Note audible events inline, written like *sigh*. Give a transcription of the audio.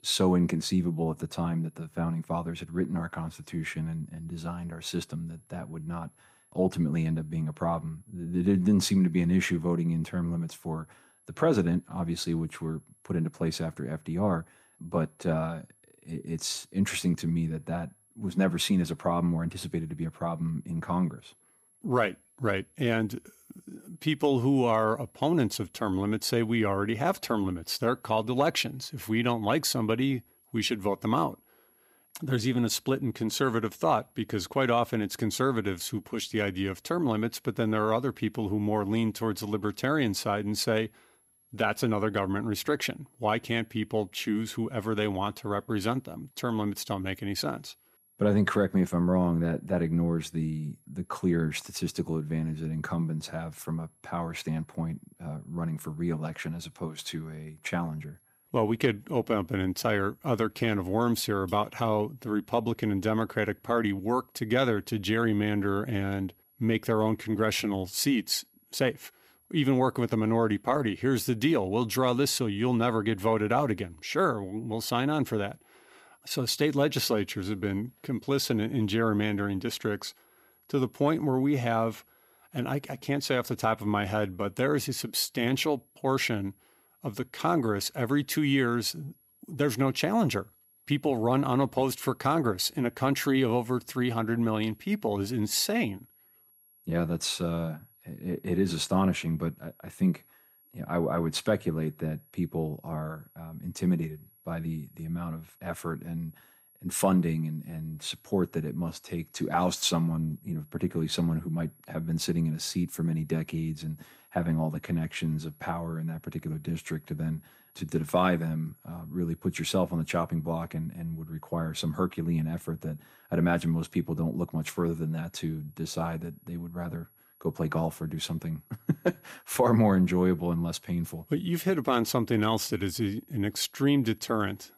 so inconceivable at the time that the founding fathers had written our constitution and, and designed our system that that would not ultimately end up being a problem it didn't seem to be an issue voting in term limits for the president obviously which were put into place after fdr but uh it's interesting to me that that was never seen as a problem or anticipated to be a problem in Congress. Right, right. And people who are opponents of term limits say, we already have term limits. They're called elections. If we don't like somebody, we should vote them out. There's even a split in conservative thought because quite often it's conservatives who push the idea of term limits, but then there are other people who more lean towards the libertarian side and say, that's another government restriction. Why can't people choose whoever they want to represent them? Term limits don't make any sense. But I think, correct me if I'm wrong, that that ignores the the clear statistical advantage that incumbents have from a power standpoint, uh, running for re-election as opposed to a challenger. Well, we could open up an entire other can of worms here about how the Republican and Democratic Party work together to gerrymander and make their own congressional seats safe even working with a minority party here's the deal we'll draw this so you'll never get voted out again sure we'll sign on for that so state legislatures have been complicit in gerrymandering districts to the point where we have and I, I can't say off the top of my head but there is a substantial portion of the congress every two years there's no challenger people run unopposed for congress in a country of over 300 million people is insane yeah that's uh... It is astonishing, but I think you know, I, w- I would speculate that people are um, intimidated by the the amount of effort and and funding and, and support that it must take to oust someone, you know, particularly someone who might have been sitting in a seat for many decades and having all the connections of power in that particular district. to then to, to defy them uh, really put yourself on the chopping block and, and would require some Herculean effort. That I'd imagine most people don't look much further than that to decide that they would rather. Go play golf or do something *laughs* far more enjoyable and less painful. But you've hit upon something else that is a, an extreme deterrent